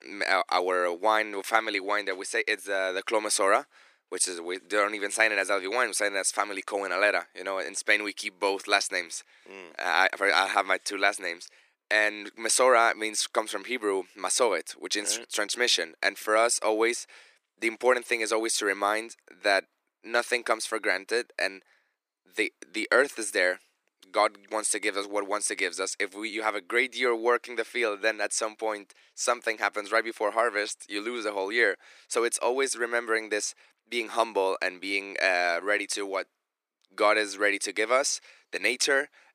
um, our wine, our family wine that we say is uh, the Clomasora, which is, we don't even sign it as L V wine, we sign it as family Cohen Alera. You know, in Spain we keep both last names. Mm. I, I have my two last names. And mesora means comes from Hebrew masoret, which means right. transmission. And for us, always the important thing is always to remind that nothing comes for granted, and the the earth is there. God wants to give us what he wants to gives us. If we you have a great year working the field, then at some point something happens right before harvest, you lose the whole year. So it's always remembering this, being humble and being uh, ready to what God is ready to give us. The nature.